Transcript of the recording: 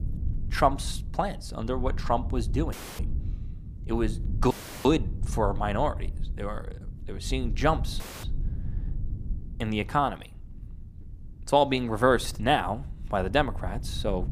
trump's plans under what Trump was doing. It was good for minorities they were they were seeing jumps in the economy. It's all being reversed now by the Democrats, so